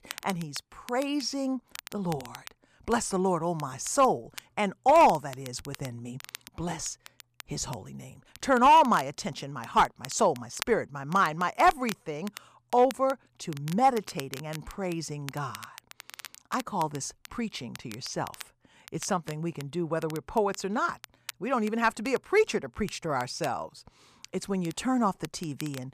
and he's praising the Lord. Bless the Lord, O oh my soul, and all that is within me. Bless his holy name. Turn all my attention, my heart, my soul, my spirit, my mind, my everything, over to meditating and praising God. I call this preaching to yourself. It's something we can do whether we're poets or not. We don't even have to be a preacher to preach to ourselves. It's when you turn off the TV and